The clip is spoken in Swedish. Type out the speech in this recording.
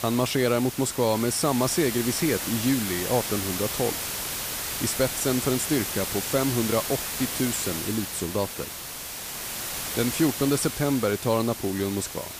Han marscherar mot Moskva med samma segervisshet i juli 1812. I spetsen för en styrka på 580 000 elitsoldater. Den 14 september tar Napoleon Moskva.